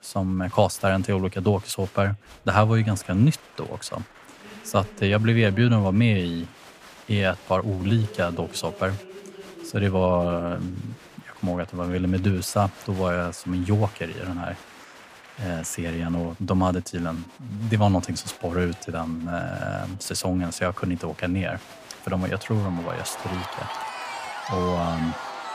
som castade en till olika dokesåper. Det här var ju ganska nytt då också. Så att jag blev erbjuden att vara med i, i ett par olika docusoper. Så det var... Jag kommer ihåg att det var med Medusa, Då var jag som en joker i den här eh, serien. Och de hade tydligen, det var något som spårade ut i den eh, säsongen så jag kunde inte åka ner. För de var, jag tror de var i Österrike. Och, um,